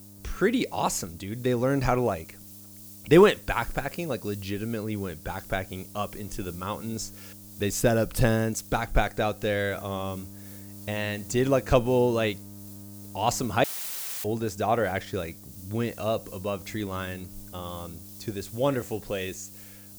pretty awesome, dude. They learned how to like they went backpacking like legitimately went backpacking up into the mountains they set up tents backpacked out there um, and did like couple like awesome hikes oldest daughter actually like went up above tree line um, to this wonderful place